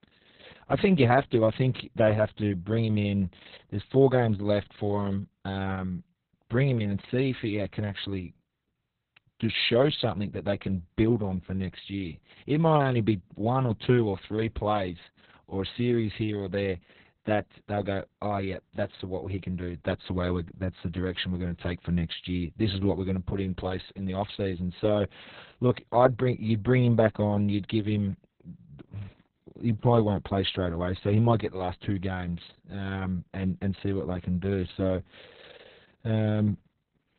I think you have to. I think they have to bring him in. There's four games left for him. Um, bring him in and see if he can actually just show something that they can build on for next year. It might only be one or two or three plays. Or a series here or there, that they'll go. Oh, yeah, that's what he can do. That's the way we. That's the direction we're going to take for next year. This is what we're going to put in place in the off season. So, look, I'd bring you'd bring him back on. You'd give him. He probably won't play straight away, so he might get the last two games um, and and see what they can do. So, um,